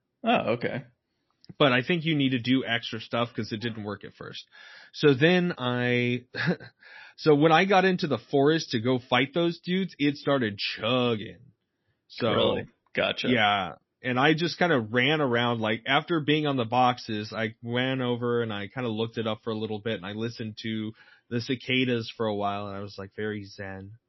Oh, okay. But I think you need to do extra stuff cuz it didn't work at first. So then I so when I got into the forest to go fight those dudes, it started chugging. So Gritty. gotcha. Yeah and i just kind of ran around like after being on the boxes i ran over and i kind of looked it up for a little bit and i listened to the cicadas for a while and i was like very zen